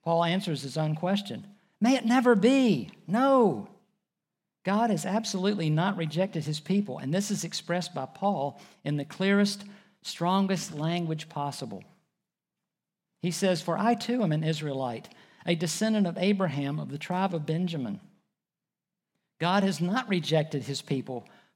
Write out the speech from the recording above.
Paul answers his own question. May it never be. No. God has absolutely not rejected his people. And this is expressed by Paul in the clearest, strongest language possible. He says, For I too am an Israelite, a descendant of Abraham of the tribe of Benjamin. God has not rejected his people